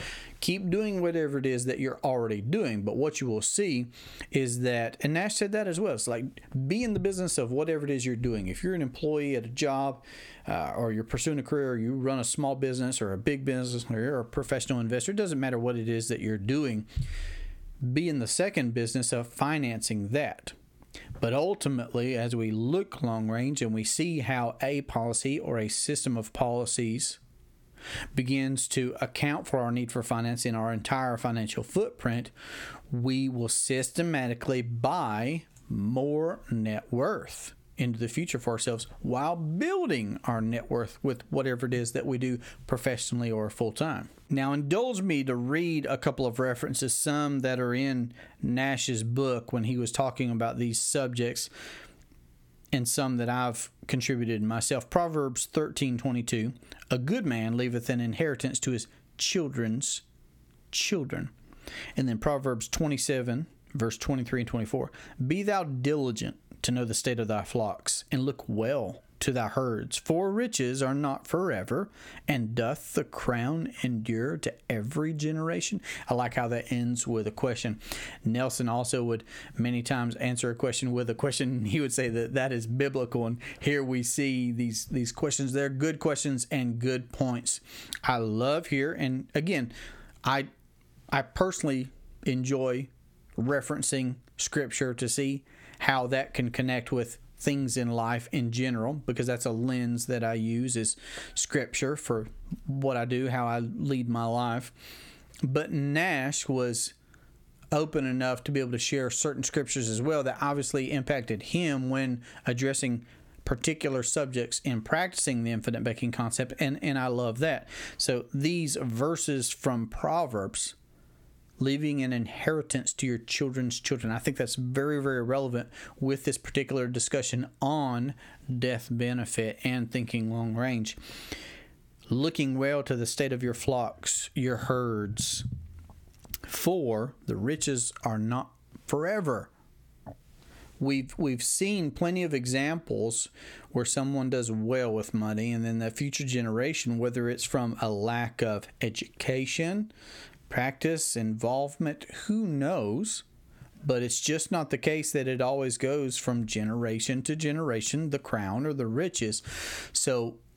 Keep doing whatever it is that you're already doing. But what you will see is that, and Nash said that as well it's like be in the business of whatever it is you're doing. If you're an employee at a job uh, or you're pursuing a career, or you run a small business or a big business or you're a professional investor, it doesn't matter what it is that you're doing, be in the second business of financing that. But ultimately, as we look long range and we see how a policy or a system of policies begins to account for our need for financing in our entire financial footprint, we will systematically buy more net worth into the future for ourselves while building our net worth with whatever it is that we do professionally or full time. Now, indulge me to read a couple of references, some that are in. Nash's book when he was talking about these subjects and some that I've contributed myself Proverbs 13:22 a good man leaveth an inheritance to his children's children and then Proverbs 27 verse 23 and 24 be thou diligent to know the state of thy flocks and look well to thy herds for riches are not forever and doth the crown endure to every generation? I like how that ends with a question. Nelson also would many times answer a question with a question. He would say that that is biblical, and here we see these these questions. They're good questions and good points. I love here, and again, I I personally enjoy referencing scripture to see how that can connect with things in life in general because that's a lens that I use is scripture for what I do how I lead my life but Nash was open enough to be able to share certain scriptures as well that obviously impacted him when addressing particular subjects in practicing the infinite becking concept and and I love that so these verses from proverbs Leaving an inheritance to your children's children, I think that's very, very relevant with this particular discussion on death benefit and thinking long range, looking well to the state of your flocks, your herds. For the riches are not forever. We've we've seen plenty of examples where someone does well with money, and then the future generation, whether it's from a lack of education. Practice, involvement, who knows? But it's just not the case that it always goes from generation to generation, the crown or the riches. So,